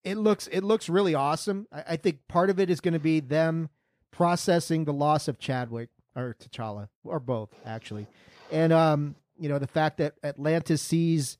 it looks it looks really awesome. I, I think part of it is going to be them processing the loss of Chadwick or T'Challa or both, actually. And um, you know the fact that Atlantis sees